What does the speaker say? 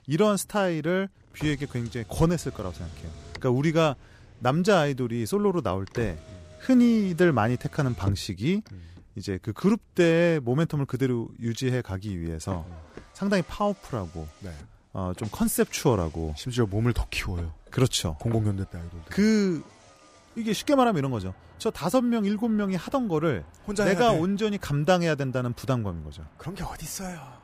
이런 스타일을 뷔에게 굉장히 권했을 거라고 생각해요. 그러니까 우리가 남자 아이돌이 솔로로 나올 때 흔히들 많이 택하는 방식이 이제 그 그룹 때의 모멘텀을 그대로 유지해 가기 위해서 상당히 파워풀하고 네. 어좀 컨셉추얼하고 심지어 몸을 더 키워요. 그렇죠. 공공연대 때 아이돌들 그 이게 쉽게 말하면 이런 거죠. 저 다섯 명, 일곱 명이 하던 거를 내가 온전히 감당해야 된다는 부담감인 거죠. 그런 게 어딨어요.